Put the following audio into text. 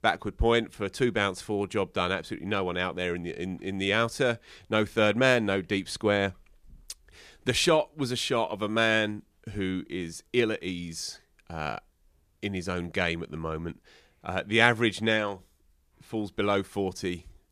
backward point for a two bounce, four job done. Absolutely no one out there in the, in, in the outer, no third man, no deep square. The shot was a shot of a man who is ill at ease uh, in his own game at the moment. Uh, the average now falls below 40.